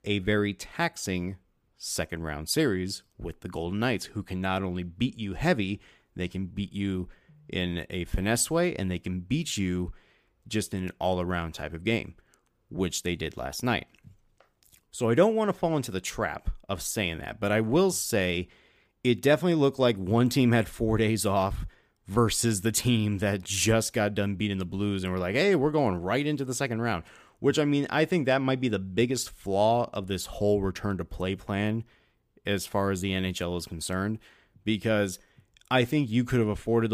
a very taxing second round series with the Golden Knights, who can not only beat you heavy, they can beat you in a finesse way, and they can beat you just in an all around type of game, which they did last night. So I don't want to fall into the trap of saying that, but I will say it definitely looked like one team had four days off versus the team that just got done beating the Blues and we're like hey we're going right into the second round which i mean i think that might be the biggest flaw of this whole return to play plan as far as the nhl is concerned because i think you could have afforded